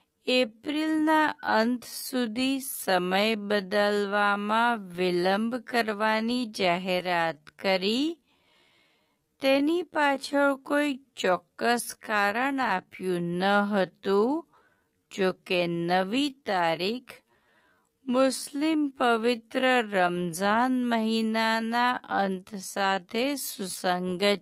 એપ્રિલના અંત સુધી સમય બદલવામાં વિલંબ કરવાની જાહેરાત કરી તેની પાછળ કોઈ ચોક્કસ કારણ આપ્યું ન હતું જો કે નવી તારીખ મુસ્લિમ પવિત્ર રમઝાન મહિનાના અંત સાથે